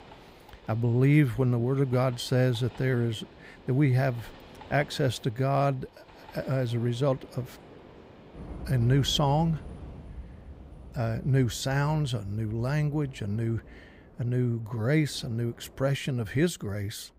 I believe when the Word of God says that there is that we have access to God as a result of a new song, uh, new sounds, a new language, a new a new grace, a new expression of His grace